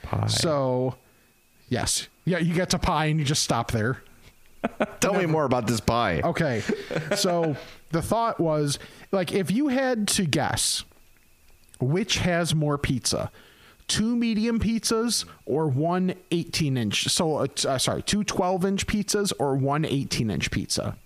So yes. Yeah, you get to pi and you just stop there. Tell then, me more about this pi. okay. So the thought was like if you had to guess. Which has more pizza? Two medium pizzas or one 18 inch. So uh, sorry, two 12 inch pizzas or one 18 inch pizza?